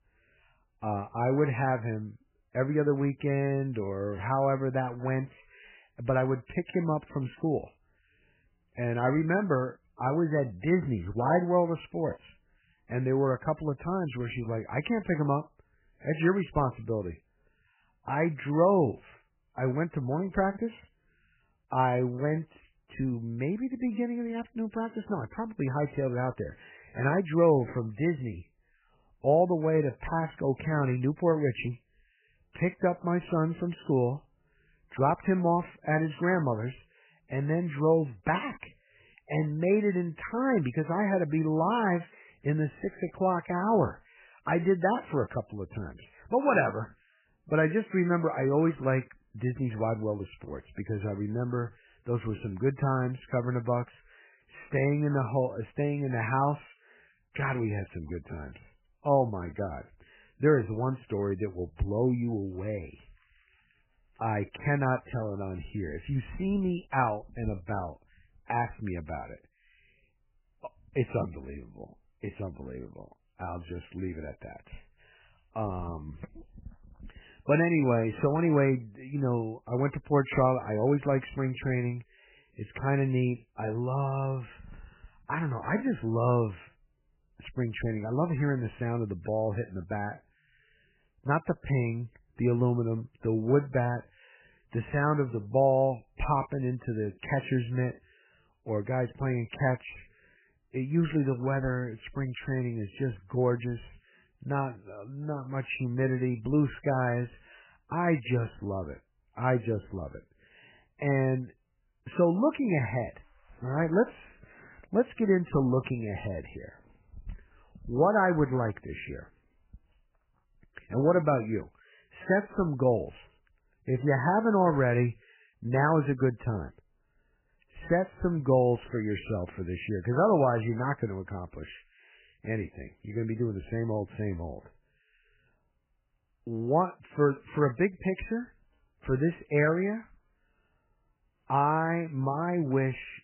Uh, I would have him. Every other weekend, or however that went, but I would pick him up from school. And I remember I was at Disney's Wide World of Sports, and there were a couple of times where she's like, I can't pick him up. That's your responsibility. I drove, I went to morning practice. I went to maybe the beginning of the afternoon practice. No, I probably hightailed it out there. And I drove from Disney all the way to Pasco County, Newport, Ritchie. Picked up my son from school, dropped him off at his grandmother's, and then drove back and made it in time because I had to be live in the six o'clock hour. I did that for a couple of times, but whatever. But I just remember I always like Disney's Wide World of Sports because I remember those were some good times. Covering the Bucks, staying in the ho- staying in the house. God, we had some good times. Oh my God. There is one story that will blow you away. I cannot tell it on here. If you see me out and about, ask me about it. It's unbelievable. It's unbelievable. I'll just leave it at that. Um But anyway, so anyway, you know, I went to Port Charlotte. I always like spring training. It's kind of neat. I love I don't know. I just love spring training. I love hearing the sound of the ball hitting the bat. Not the ping, the aluminum, the wood bat, the sound of the ball popping into the catcher's mitt or guys playing catch. It, usually the weather at spring training is just gorgeous. Not, not much humidity, blue skies. I just love it. I just love it. And so looking ahead, all right, let's, let's get into looking ahead here. What I would like this year. And what about you? Set some goals. If you haven't already, now is a good time. Set some goals for yourself for this year. Because otherwise, you're not going to accomplish anything. You're going to be doing the same old, same old. What for for a big picture for this area? I my wish